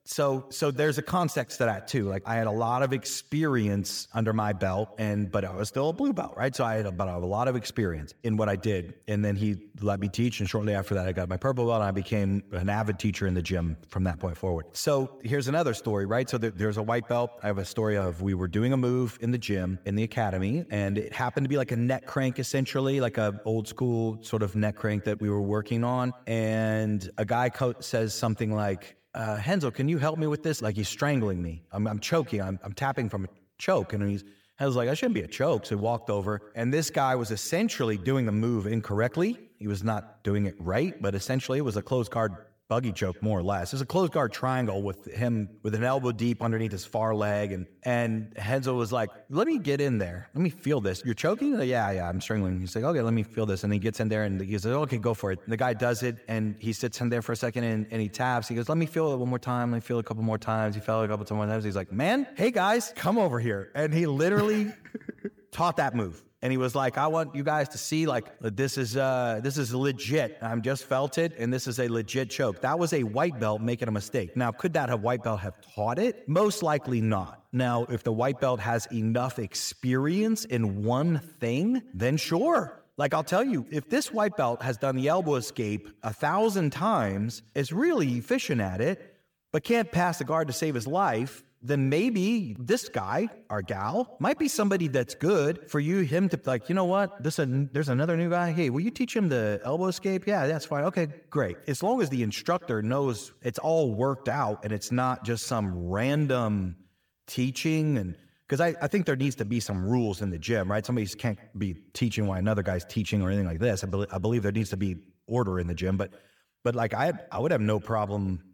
so so there's a context to that too. Like I had a lot of experience under my belt, and but I was still a blue belt, right? So I had a, but I have a lot of experience in what I did, and then he let me teach. And shortly after that, I got my purple belt, and I became an avid teacher in the gym from that point forward. So here's another story, right? So there, there's a white belt. I have a story of we were doing a move in the gym in the academy, and it happened to be like a neck crank, essentially, like a old school sort of neck crank that we were working on, and a guy co- says something like. Uh, Henzel, can you help me with this? Like, he's strangling me. I'm, I'm choking. I'm, I'm tapping from a choke. And he's was like, I shouldn't be a choke. So he walked over, and this guy was essentially doing the move incorrectly. He was not doing it right, but essentially it was a closed card. Buggy choke, more or less. It was a close guard triangle with him with an elbow deep underneath his far leg, and and Hensel was like, "Let me get in there. Let me feel this. You're choking. Yeah, yeah, I'm strangling." He's like, "Okay, let me feel this." And he gets in there, and he's like, "Okay, go for it." And the guy does it, and he sits in there for a second, and, and he taps. He goes, "Let me feel it one more time. Let me feel it a couple more times." He felt a couple of times. He's like, "Man, hey guys, come over here." And he literally taught that move. And he was like, I want you guys to see, like, this is uh this is legit. I'm just felt it and this is a legit choke. That was a white belt making a mistake. Now, could that a white belt have taught it? Most likely not. Now, if the white belt has enough experience in one thing, then sure. Like I'll tell you, if this white belt has done the elbow escape a thousand times, is really efficient at it, but can't pass the guard to save his life then maybe this guy our gal might be somebody that's good for you him to like you know what this an, there's another new guy hey will you teach him the elbow escape yeah that's fine okay great as long as the instructor knows it's all worked out and it's not just some random teaching and because I, I think there needs to be some rules in the gym right somebody can't be teaching why another guy's teaching or anything like this I, bel- I believe there needs to be order in the gym but but like I I would have no problem